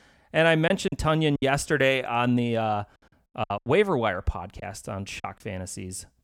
And I mentioned Tunyon yesterday on the uh, uh, Waiver Wire podcast on Shock Fantasy's